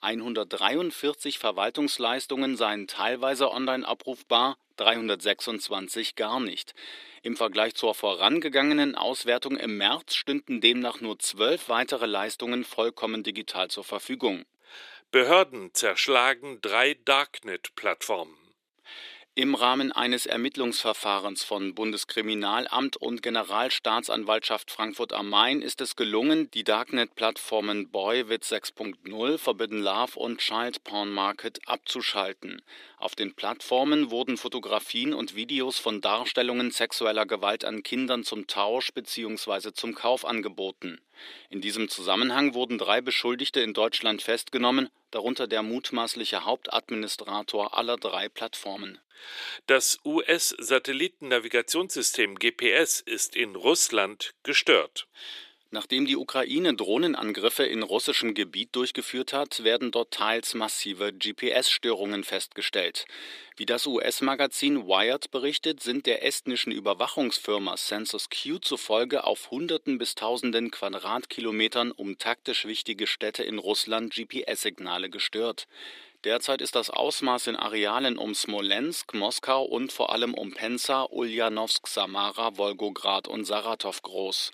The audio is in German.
143 Verwaltungsleistungen seien teilweise online abrufbar, 326 gar nicht. Im Vergleich zur vorangegangenen Auswertung im März stünden demnach nur zwölf weitere Leistungen vollkommen digital zur Verfügung. Behörden zerschlagen drei Darknet Plattformen. Im Rahmen eines Ermittlungsverfahrens von Bundeskriminalamt und Generalstaatsanwaltschaft Frankfurt am Main ist es gelungen, die Darknet-Plattformen BoyWit 6.0, Forbidden Love und Child Porn Market abzuschalten. Auf den Plattformen wurden Fotografien und Videos von Darstellungen sexueller Gewalt an Kindern zum Tausch bzw. zum Kauf angeboten. In diesem Zusammenhang wurden drei Beschuldigte in Deutschland festgenommen, darunter der mutmaßliche Hauptadministrator aller drei Plattformen. Das US-Satellitennavigationssystem GPS ist in Russland gestört. Nachdem die Ukraine Drohnenangriffe in russischem Gebiet durchgeführt hat, werden dort teils massive GPS Störungen festgestellt. Wie das US-Magazin Wired berichtet, sind der estnischen Überwachungsfirma Census Q zufolge auf Hunderten bis Tausenden Quadratkilometern um taktisch wichtige Städte in Russland GPS-Signale gestört. Derzeit ist das Ausmaß in Arealen um Smolensk, Moskau und vor allem um Penza, Uljanowsk, Samara, Volgograd und Saratov groß.